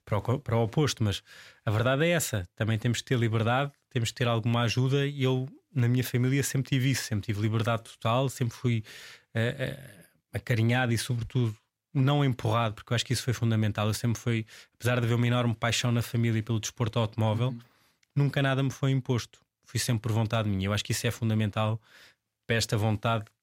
para, o, para o oposto, mas a verdade é essa: também temos que ter liberdade, temos que ter alguma ajuda. E eu, na minha família, sempre tive isso: sempre tive liberdade total, sempre fui uh, uh, acarinhado e, sobretudo, não empurrado, porque eu acho que isso foi fundamental. Eu sempre fui, apesar de haver uma enorme paixão na família pelo desporto automóvel. Uhum. Nunca nada me foi imposto. Fui sempre por vontade minha. Eu acho que isso é fundamental. Esta vontade